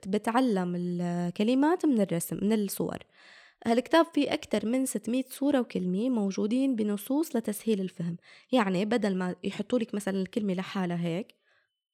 بتعلم الكلمات من الرسم من الصور هالكتاب فيه أكثر من 600 صورة وكلمة موجودين بنصوص لتسهيل الفهم يعني بدل ما يحطولك مثلا الكلمة لحالها هيك